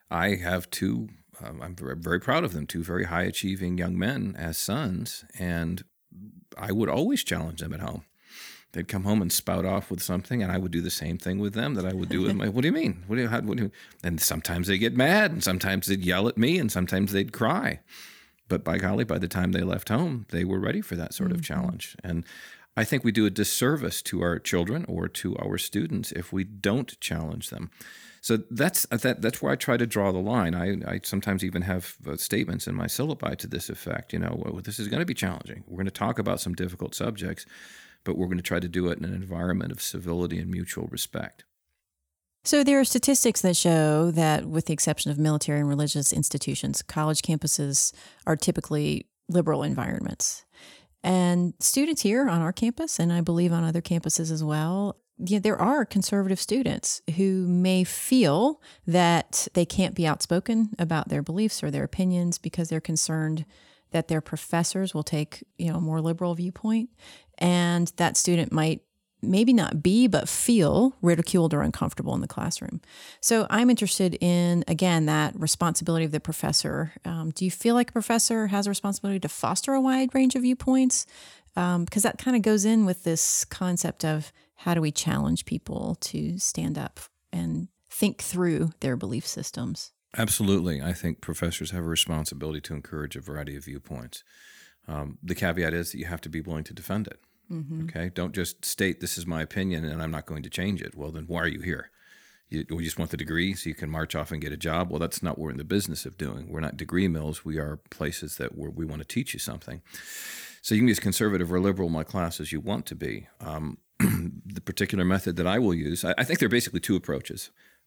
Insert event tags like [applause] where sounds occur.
i have two um, i'm very proud of them two very high achieving young men as sons and i would always challenge them at home They'd come home and spout off with something, and I would do the same thing with them that I would do with my. What do you mean? What do you? What do you and sometimes they would get mad, and sometimes they'd yell at me, and sometimes they'd cry. But by golly, by the time they left home, they were ready for that sort mm-hmm. of challenge. And I think we do a disservice to our children or to our students if we don't challenge them. So that's that, that's where I try to draw the line. I, I sometimes even have statements in my syllabi to this effect. You know, well, this is going to be challenging. We're going to talk about some difficult subjects. But we're going to try to do it in an environment of civility and mutual respect. So, there are statistics that show that, with the exception of military and religious institutions, college campuses are typically liberal environments. And students here on our campus, and I believe on other campuses as well, there are conservative students who may feel that they can't be outspoken about their beliefs or their opinions because they're concerned. That their professors will take, you know, more liberal viewpoint, and that student might maybe not be, but feel ridiculed or uncomfortable in the classroom. So I'm interested in again that responsibility of the professor. Um, do you feel like a professor has a responsibility to foster a wide range of viewpoints? Because um, that kind of goes in with this concept of how do we challenge people to stand up and think through their belief systems. Absolutely, I think professors have a responsibility to encourage a variety of viewpoints. Um, the caveat is that you have to be willing to defend it. Mm-hmm. okay. Don't just state this is my opinion and I'm not going to change it. Well, then why are you here? We just want the degree so you can march off and get a job? Well, that's not what we're in the business of doing. We're not degree mills. We are places that we're, we want to teach you something. So you can be as conservative or liberal in my class as you want to be. Um, [clears throat] the particular method that I will use, I, I think there're basically two approaches.